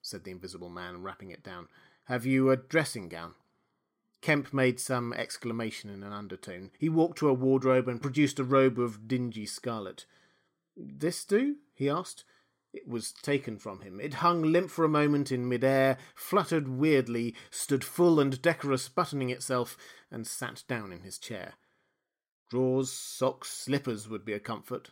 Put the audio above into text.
said the invisible man wrapping it down have you a dressing gown Kemp made some exclamation in an undertone he walked to a wardrobe and produced a robe of dingy scarlet this do? he asked. It was taken from him. It hung limp for a moment in mid air, fluttered weirdly, stood full and decorous, buttoning itself, and sat down in his chair. Drawers, socks, slippers would be a comfort,